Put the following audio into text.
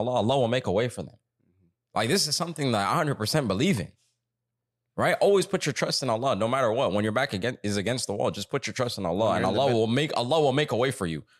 Allah will make a way for them." Like this is something that I hundred percent believe in. Right, always put your trust in Allah, no matter what. When you're back again is against the wall, just put your trust in Allah, and in Allah the- will make Allah will make a way for you,